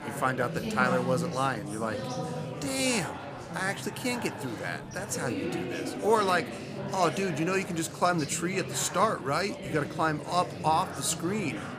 you find out that Tyler wasn't lying. You're like, "Damn. I actually can't get through that. That's how you do this." Or like, "Oh, dude, you know you can just climb the tree at the start, right? You got to climb up off the screen."